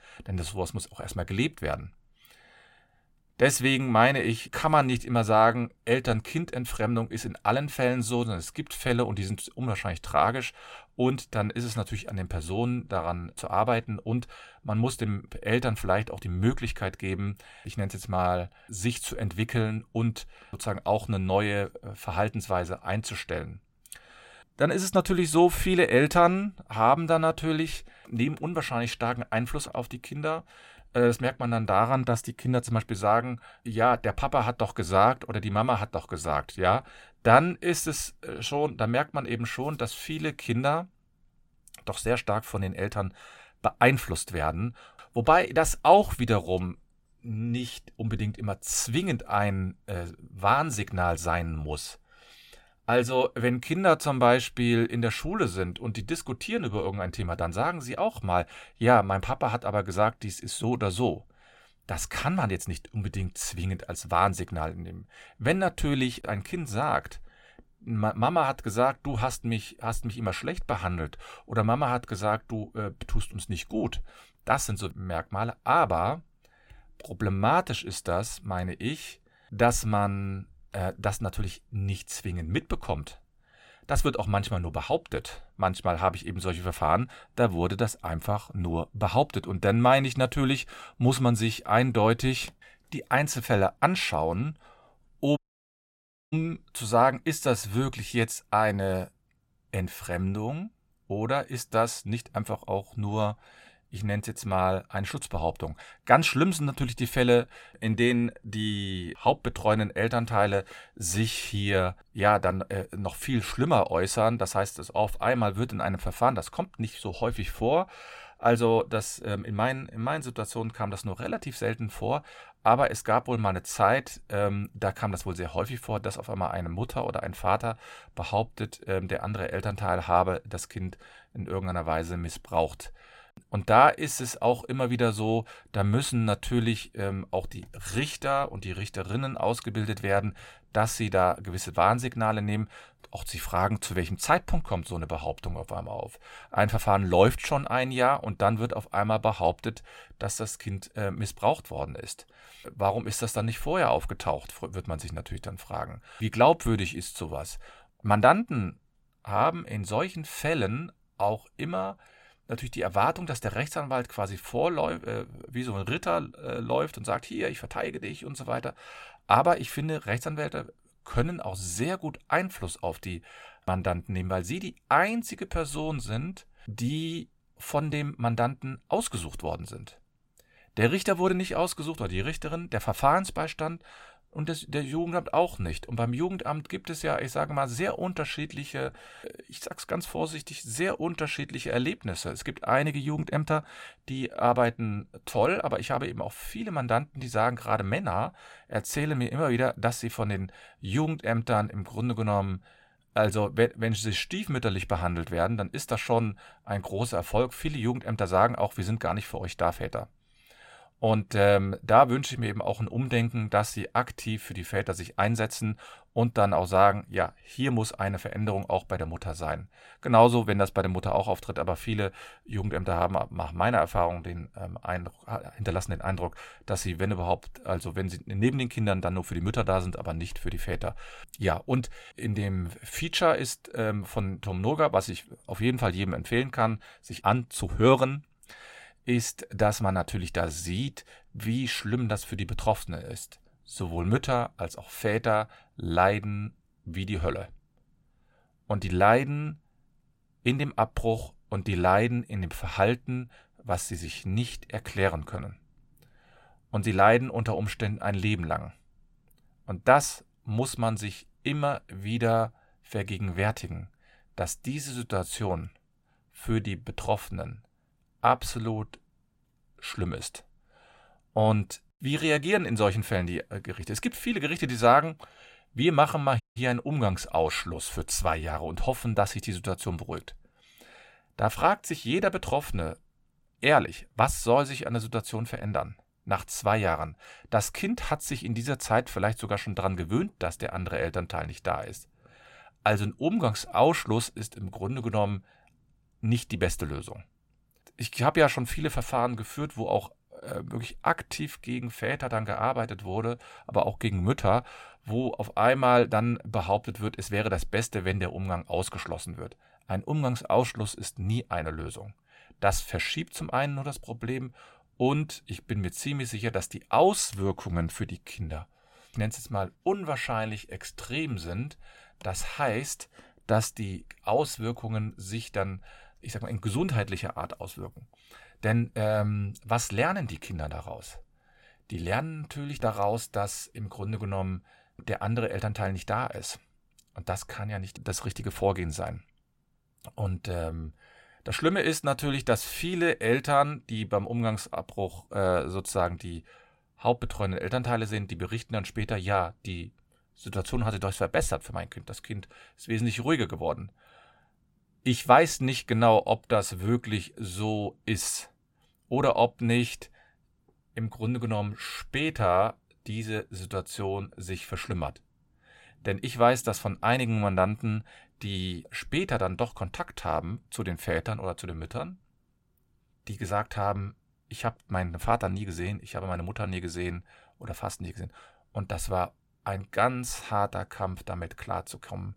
Denn das sowas muss auch erstmal gelebt werden. Deswegen meine ich, kann man nicht immer sagen, Eltern-Kind-Entfremdung ist in allen Fällen so, sondern es gibt Fälle und die sind unwahrscheinlich tragisch. Und dann ist es natürlich an den Personen, daran zu arbeiten. Und man muss den Eltern vielleicht auch die Möglichkeit geben, ich nenne es jetzt mal, sich zu entwickeln und sozusagen auch eine neue Verhaltensweise einzustellen. Dann ist es natürlich so, viele Eltern haben dann natürlich neben unwahrscheinlich starken Einfluss auf die Kinder. Das merkt man dann daran, dass die Kinder zum Beispiel sagen, ja, der Papa hat doch gesagt oder die Mama hat doch gesagt, ja, dann ist es schon, da merkt man eben schon, dass viele Kinder doch sehr stark von den Eltern beeinflusst werden, wobei das auch wiederum nicht unbedingt immer zwingend ein äh, Warnsignal sein muss. Also, wenn Kinder zum Beispiel in der Schule sind und die diskutieren über irgendein Thema, dann sagen sie auch mal: Ja, mein Papa hat aber gesagt, dies ist so oder so. Das kann man jetzt nicht unbedingt zwingend als Warnsignal nehmen. Wenn natürlich ein Kind sagt: Mama hat gesagt, du hast mich, hast mich immer schlecht behandelt oder Mama hat gesagt, du äh, tust uns nicht gut. Das sind so Merkmale. Aber problematisch ist das, meine ich, dass man das natürlich nicht zwingend mitbekommt. Das wird auch manchmal nur behauptet. Manchmal habe ich eben solche Verfahren, da wurde das einfach nur behauptet. Und dann meine ich natürlich, muss man sich eindeutig die Einzelfälle anschauen, um zu sagen, ist das wirklich jetzt eine Entfremdung oder ist das nicht einfach auch nur ich nenne es jetzt mal eine Schutzbehauptung. Ganz schlimm sind natürlich die Fälle, in denen die Hauptbetreuenden Elternteile sich hier ja dann äh, noch viel schlimmer äußern. Das heißt, es auf einmal wird in einem Verfahren, das kommt nicht so häufig vor. Also das ähm, in meinen in meinen Situationen kam das nur relativ selten vor. Aber es gab wohl mal eine Zeit, ähm, da kam das wohl sehr häufig vor, dass auf einmal eine Mutter oder ein Vater behauptet, ähm, der andere Elternteil habe das Kind in irgendeiner Weise missbraucht. Und da ist es auch immer wieder so, da müssen natürlich ähm, auch die Richter und die Richterinnen ausgebildet werden, dass sie da gewisse Warnsignale nehmen. Auch sie fragen, zu welchem Zeitpunkt kommt so eine Behauptung auf einmal auf? Ein Verfahren läuft schon ein Jahr und dann wird auf einmal behauptet, dass das Kind äh, missbraucht worden ist. Warum ist das dann nicht vorher aufgetaucht, wird man sich natürlich dann fragen. Wie glaubwürdig ist sowas? Mandanten haben in solchen Fällen auch immer natürlich die Erwartung, dass der Rechtsanwalt quasi vorläuft äh, wie so ein Ritter äh, läuft und sagt hier, ich verteidige dich und so weiter, aber ich finde Rechtsanwälte können auch sehr gut Einfluss auf die Mandanten nehmen, weil sie die einzige Person sind, die von dem Mandanten ausgesucht worden sind. Der Richter wurde nicht ausgesucht oder die Richterin, der Verfahrensbeistand und das, der Jugendamt auch nicht. Und beim Jugendamt gibt es ja, ich sage mal, sehr unterschiedliche, ich sage es ganz vorsichtig, sehr unterschiedliche Erlebnisse. Es gibt einige Jugendämter, die arbeiten toll, aber ich habe eben auch viele Mandanten, die sagen, gerade Männer erzählen mir immer wieder, dass sie von den Jugendämtern im Grunde genommen, also wenn sie stiefmütterlich behandelt werden, dann ist das schon ein großer Erfolg. Viele Jugendämter sagen auch, wir sind gar nicht für euch da, Väter. Und ähm, da wünsche ich mir eben auch ein Umdenken, dass sie aktiv für die Väter sich einsetzen und dann auch sagen, ja, hier muss eine Veränderung auch bei der Mutter sein. Genauso, wenn das bei der Mutter auch auftritt, aber viele Jugendämter haben nach meiner Erfahrung den, ähm, Eindruck, äh, hinterlassen den Eindruck, dass sie, wenn überhaupt, also wenn sie neben den Kindern dann nur für die Mütter da sind, aber nicht für die Väter. Ja, und in dem Feature ist ähm, von Tom Noga, was ich auf jeden Fall jedem empfehlen kann, sich anzuhören ist, dass man natürlich da sieht, wie schlimm das für die Betroffenen ist. Sowohl Mütter als auch Väter leiden wie die Hölle. Und die leiden in dem Abbruch und die leiden in dem Verhalten, was sie sich nicht erklären können. Und sie leiden unter Umständen ein Leben lang. Und das muss man sich immer wieder vergegenwärtigen, dass diese Situation für die Betroffenen, Absolut schlimm ist. Und wie reagieren in solchen Fällen die Gerichte? Es gibt viele Gerichte, die sagen: Wir machen mal hier einen Umgangsausschluss für zwei Jahre und hoffen, dass sich die Situation beruhigt. Da fragt sich jeder Betroffene ehrlich: Was soll sich an der Situation verändern? Nach zwei Jahren. Das Kind hat sich in dieser Zeit vielleicht sogar schon daran gewöhnt, dass der andere Elternteil nicht da ist. Also ein Umgangsausschluss ist im Grunde genommen nicht die beste Lösung. Ich habe ja schon viele Verfahren geführt, wo auch äh, wirklich aktiv gegen Väter dann gearbeitet wurde, aber auch gegen Mütter, wo auf einmal dann behauptet wird, es wäre das Beste, wenn der Umgang ausgeschlossen wird. Ein Umgangsausschluss ist nie eine Lösung. Das verschiebt zum einen nur das Problem und ich bin mir ziemlich sicher, dass die Auswirkungen für die Kinder, ich nenne es jetzt mal, unwahrscheinlich extrem sind. Das heißt, dass die Auswirkungen sich dann ich sage mal, in gesundheitlicher Art auswirken. Denn ähm, was lernen die Kinder daraus? Die lernen natürlich daraus, dass im Grunde genommen der andere Elternteil nicht da ist. Und das kann ja nicht das richtige Vorgehen sein. Und ähm, das Schlimme ist natürlich, dass viele Eltern, die beim Umgangsabbruch äh, sozusagen die hauptbetreuenden Elternteile sind, die berichten dann später, ja, die Situation hat sich verbessert für mein Kind. Das Kind ist wesentlich ruhiger geworden. Ich weiß nicht genau, ob das wirklich so ist oder ob nicht im Grunde genommen später diese Situation sich verschlimmert. Denn ich weiß, dass von einigen Mandanten, die später dann doch Kontakt haben zu den Vätern oder zu den Müttern, die gesagt haben, ich habe meinen Vater nie gesehen, ich habe meine Mutter nie gesehen oder fast nie gesehen. Und das war ein ganz harter Kampf, damit klarzukommen.